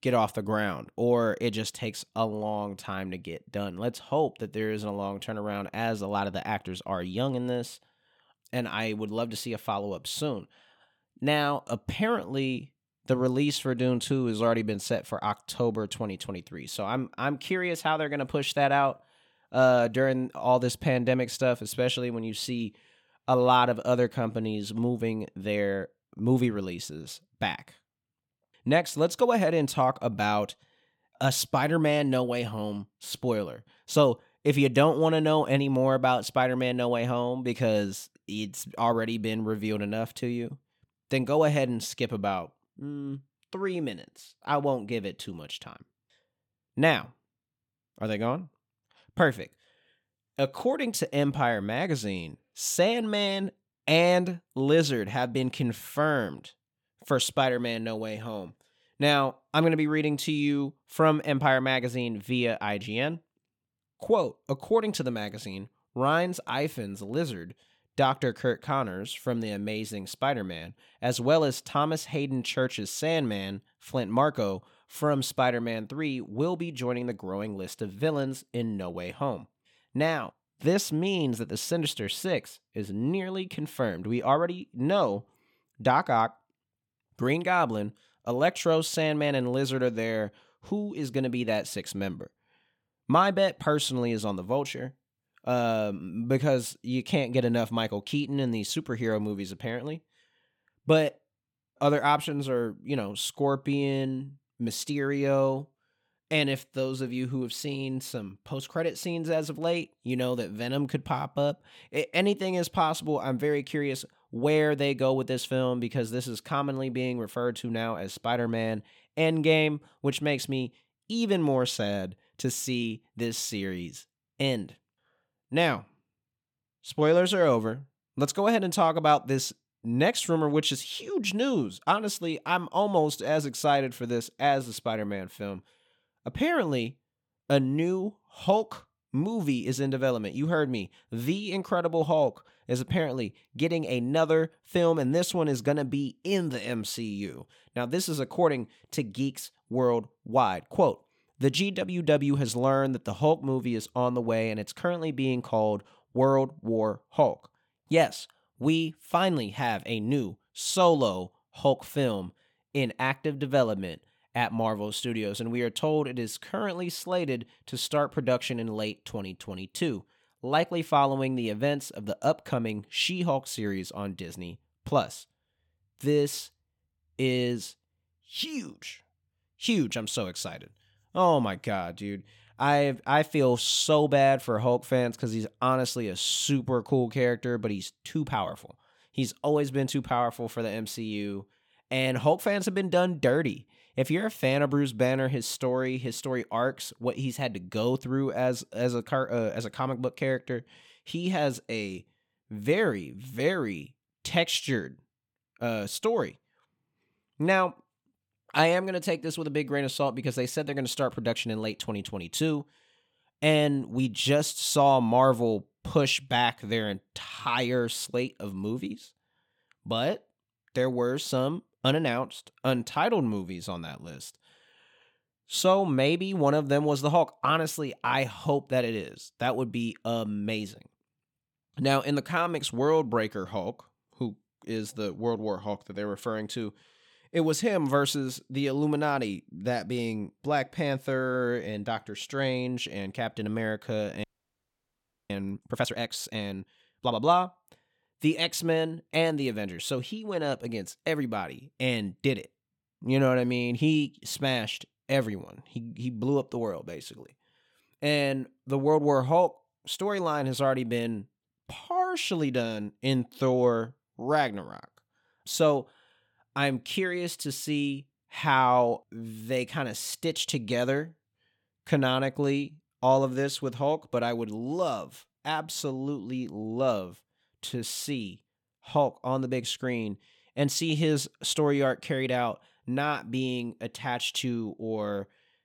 get off the ground or it just takes a long time to get done. Let's hope that there isn't a long turnaround as a lot of the actors are young in this. And I would love to see a follow-up soon. Now, apparently the release for Dune 2 has already been set for October 2023. So I'm I'm curious how they're gonna push that out uh during all this pandemic stuff, especially when you see a lot of other companies moving their movie releases back. Next, let's go ahead and talk about a Spider Man No Way Home spoiler. So, if you don't want to know any more about Spider Man No Way Home because it's already been revealed enough to you, then go ahead and skip about mm, three minutes. I won't give it too much time. Now, are they gone? Perfect. According to Empire Magazine, Sandman and Lizard have been confirmed. For Spider Man No Way Home. Now, I'm going to be reading to you from Empire Magazine via IGN. Quote, according to the magazine, Rhinds Eifen's lizard, Dr. Kurt Connors from The Amazing Spider Man, as well as Thomas Hayden Church's Sandman, Flint Marco, from Spider Man 3, will be joining the growing list of villains in No Way Home. Now, this means that The Sinister Six is nearly confirmed. We already know Doc Ock. Green Goblin, Electro, Sandman, and Lizard are there. Who is going to be that sixth member? My bet personally is on the Vulture um, because you can't get enough Michael Keaton in these superhero movies, apparently. But other options are, you know, Scorpion, Mysterio. And if those of you who have seen some post credit scenes as of late, you know that Venom could pop up. Anything is possible. I'm very curious. Where they go with this film because this is commonly being referred to now as Spider Man Endgame, which makes me even more sad to see this series end. Now, spoilers are over. Let's go ahead and talk about this next rumor, which is huge news. Honestly, I'm almost as excited for this as the Spider Man film. Apparently, a new Hulk. Movie is in development. You heard me. The Incredible Hulk is apparently getting another film, and this one is going to be in the MCU. Now, this is according to Geeks Worldwide. Quote The GWW has learned that the Hulk movie is on the way, and it's currently being called World War Hulk. Yes, we finally have a new solo Hulk film in active development at Marvel Studios and we are told it is currently slated to start production in late 2022 likely following the events of the upcoming She-Hulk series on Disney Plus. This is huge. Huge. I'm so excited. Oh my god, dude. I I feel so bad for Hulk fans cuz he's honestly a super cool character but he's too powerful. He's always been too powerful for the MCU and Hulk fans have been done dirty. If you're a fan of Bruce Banner, his story, his story arcs, what he's had to go through as as a car, uh, as a comic book character, he has a very very textured uh, story. Now, I am gonna take this with a big grain of salt because they said they're gonna start production in late 2022, and we just saw Marvel push back their entire slate of movies, but there were some. Unannounced, untitled movies on that list. So maybe one of them was the Hulk. Honestly, I hope that it is. That would be amazing. Now, in the comics, Worldbreaker Hulk, who is the World War Hulk that they're referring to, it was him versus the Illuminati, that being Black Panther and Doctor Strange and Captain America and Professor X and blah, blah, blah. The X Men and the Avengers. So he went up against everybody and did it. You know what I mean? He smashed everyone. He, he blew up the world, basically. And the World War Hulk storyline has already been partially done in Thor Ragnarok. So I'm curious to see how they kind of stitch together canonically all of this with Hulk, but I would love, absolutely love. To see Hulk on the big screen and see his story arc carried out, not being attached to or